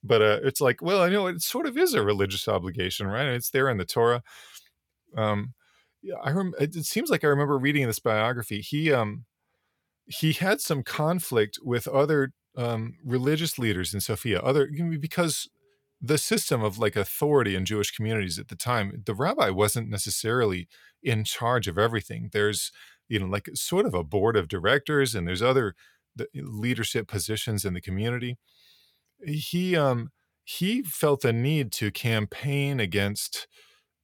but uh, it's like well i you know it sort of is a religious obligation right it's there in the torah um yeah i remember it seems like i remember reading this biography he um he had some conflict with other um, religious leaders in Sofia, other, because the system of like authority in Jewish communities at the time, the rabbi wasn't necessarily in charge of everything. There's, you know, like sort of a board of directors and there's other leadership positions in the community. He, um, he felt a need to campaign against